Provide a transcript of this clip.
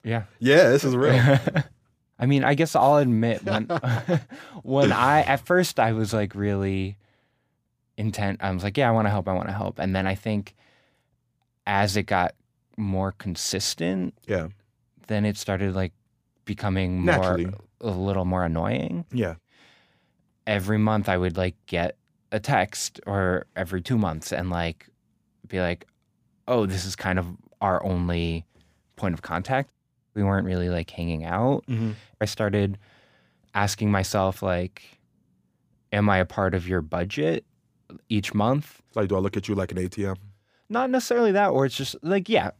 Yeah, yeah, this is real. I mean, I guess I'll admit when, when I at first I was like really intent. I was like, yeah, I want to help. I want to help. And then I think, as it got more consistent, yeah, then it started like becoming more Naturally. a little more annoying. Yeah. Every month, I would like get a text, or every two months, and like be like, "Oh, this is kind of our only point of contact. We weren't really like hanging out." Mm-hmm. I started asking myself, like, "Am I a part of your budget each month?" It's like, do I look at you like an ATM? Not necessarily that, or it's just like, yeah,